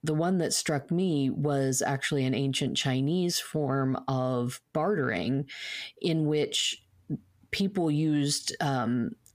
the one that struck me was actually an ancient Chinese form of bartering in which people used um,